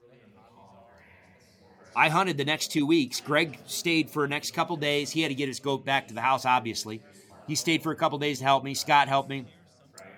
I hunted the next two weeks. Greg stayed for the next couple of days. He had to get his goat back to the house, obviously. He stayed for a couple of days to help me. Scott helped me.